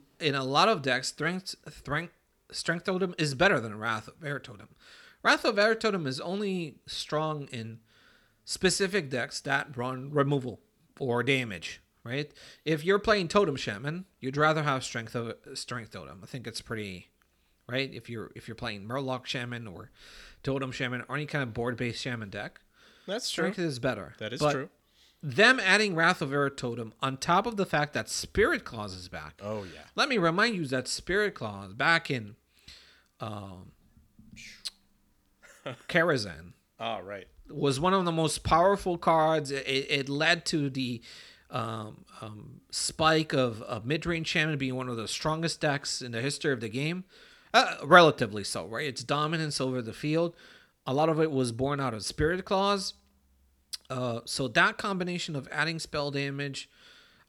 in a lot of decks strength Thran- strength Thran- Strength Totem is better than Wrath of Air totem Wrath of Air totem is only strong in specific decks that run removal or damage. Right? If you're playing Totem Shaman, you'd rather have strength of strength totem. I think it's pretty right. If you're if you're playing Murloc Shaman or Totem Shaman or any kind of board based shaman deck. That's true. Strength is better. That is true them adding wrath of veratotem on top of the fact that spirit claws is back oh yeah let me remind you that spirit claws back in um all oh, right was one of the most powerful cards it, it led to the um, um, spike of, of range shaman being one of the strongest decks in the history of the game uh, relatively so right it's dominance over the field a lot of it was born out of spirit claws uh, so that combination of adding spell damage uh,